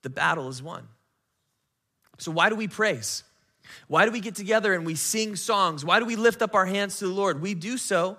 the battle is won. So, why do we praise? Why do we get together and we sing songs? Why do we lift up our hands to the Lord? We do so